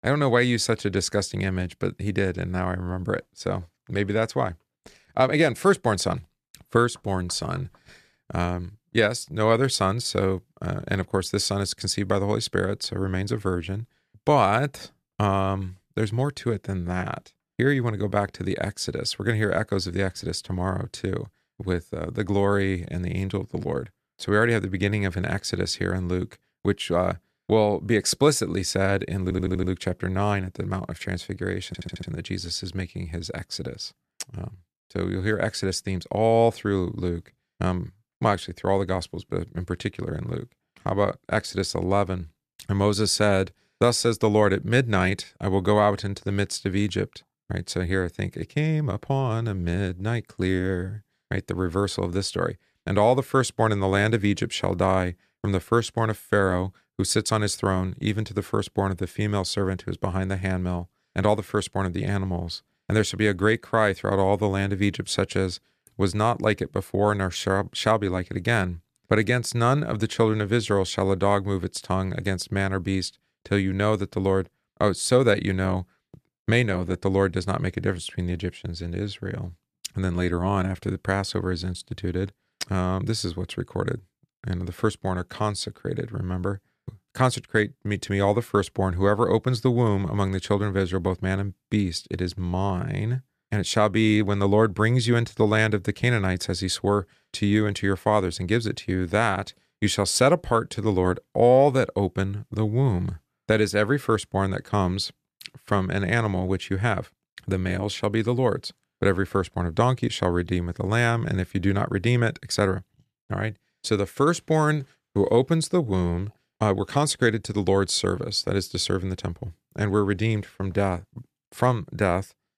I don't know why he used such a disgusting image, but he did, and now I remember it. So maybe that's why. Um, again, firstborn son, firstborn son. Um, yes, no other sons. So, uh, and of course, this son is conceived by the Holy Spirit, so remains a virgin. But um, there's more to it than that. Here, you want to go back to the Exodus. We're going to hear echoes of the Exodus tomorrow too, with uh, the glory and the angel of the Lord. So we already have the beginning of an exodus here in Luke, which uh, will be explicitly said in Luke chapter nine at the Mount of Transfiguration that Jesus is making his exodus. Um, so you'll hear exodus themes all through Luke. Um, well, actually, through all the Gospels, but in particular in Luke. How about Exodus eleven? And Moses said, "Thus says the Lord at midnight, I will go out into the midst of Egypt." Right. So here I think it came upon a midnight clear. Right. The reversal of this story and all the firstborn in the land of Egypt shall die from the firstborn of Pharaoh who sits on his throne even to the firstborn of the female servant who is behind the handmill and all the firstborn of the animals and there shall be a great cry throughout all the land of Egypt such as was not like it before nor shall be like it again but against none of the children of Israel shall a dog move its tongue against man or beast till you know that the Lord oh so that you know may know that the Lord does not make a difference between the Egyptians and Israel and then later on after the passover is instituted um, this is what's recorded. and the firstborn are consecrated. remember. consecrate me to me all the firstborn. whoever opens the womb among the children of israel, both man and beast, it is mine. and it shall be when the lord brings you into the land of the canaanites, as he swore to you and to your fathers, and gives it to you, that you shall set apart to the lord all that open the womb. that is every firstborn that comes from an animal which you have. the males shall be the lord's. But every firstborn of donkey shall redeem with a lamb, and if you do not redeem it, etc. All right. So the firstborn who opens the womb, uh, were are consecrated to the Lord's service, that is to serve in the temple, and we're redeemed from death from death